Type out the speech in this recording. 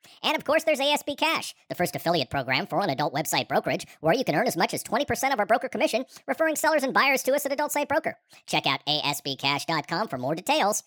And of course, there's ASB Cash. The first affiliate program for an adult website brokerage where you can earn as much as 20% of our broker commission referring sellers and buyers to us at Adult Site Broker. Check out ASBcash.com for more details